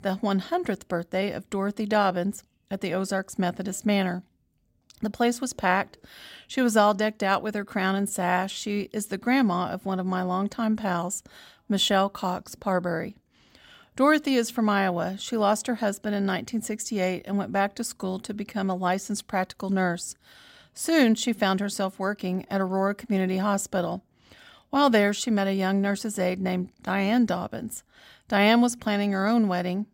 the one hundredth birthday of Dorothy Dobbins at the Ozarks Methodist Manor. The place was packed. She was all decked out with her crown and sash. She is the grandma of one of my longtime pals, Michelle Cox Parbury. Dorothy is from Iowa. She lost her husband in 1968 and went back to school to become a licensed practical nurse. Soon she found herself working at Aurora Community Hospital. While there, she met a young nurse's aide named Diane Dobbins. Diane was planning her own wedding,